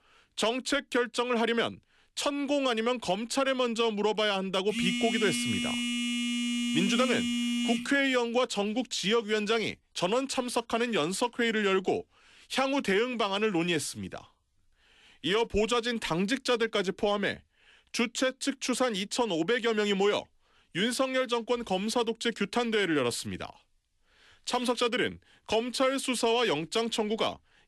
정책 결정을 하려면 천공 아니면 검찰에 먼저 물어봐야 한다고 비꼬기도 했습니다. 민주당은 국회의원과 전국 지역위원장이 전원 참석하는 연석회의를 열고 향후 대응방안을 논의했습니다. 이어 보좌진 당직자들까지 포함해 주최 측 추산 2,500여 명이 모여 윤석열 정권 검사 독재 규탄대회를 열었습니다. 참석자들은 검찰 수사와 영장 청구가